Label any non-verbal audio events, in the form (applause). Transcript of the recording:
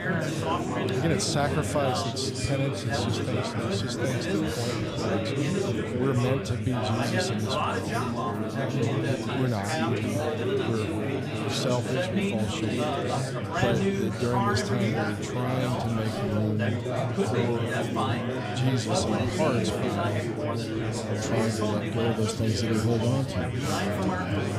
um again it's sacrifice it's penance it's just things it's just things to point towards we're meant to be Jesus in this world we're we're not (laughs) we're we're, (laughs) we we're selfish we fall (laughs) short but that during this time we're trying to make room for Jesus in our hearts by trying to let go of those things that we hold on to, like our time,